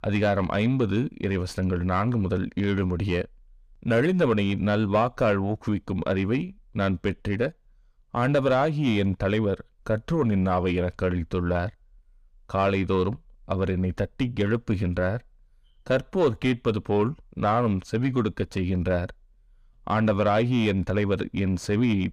அதிகாரம் ஐம்பது இறைவசங்கள் நான்கு முதல் ஏழு முடிய நழிந்தவனை நல் வாக்கால் ஊக்குவிக்கும் அறிவை நான் பெற்றிட ஆண்டவராகிய என் தலைவர் கற்றோ நின்னாவை எனக் காலைதோறும் அவர் என்னை தட்டி எழுப்புகின்றார் கற்போர் கேட்பது போல் நானும் செவி கொடுக்கச் செய்கின்றார் ஆண்டவராகிய என் தலைவர் என் செவியைத்